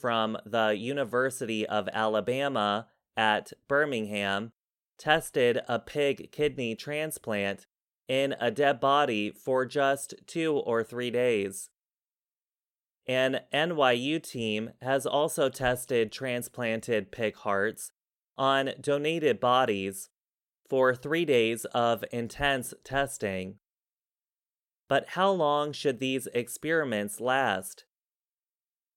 the university of alabama at birmingham tested a pig kidney transplant in a dead body for just two or three days an NYU team has also tested transplanted pig hearts on donated bodies for 3 days of intense testing. But how long should these experiments last?